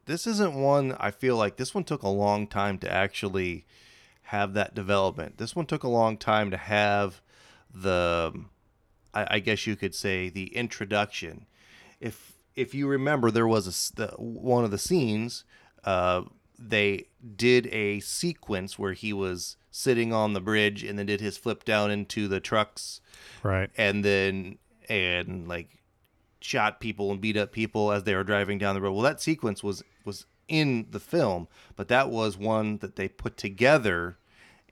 This isn't one I feel like this one took a long time to actually have that development. This one took a long time to have the I I guess you could say the introduction. If if you remember there was a the, one of the scenes uh they did a sequence where he was sitting on the bridge and then did his flip down into the trucks right and then and like shot people and beat up people as they were driving down the road well that sequence was was in the film but that was one that they put together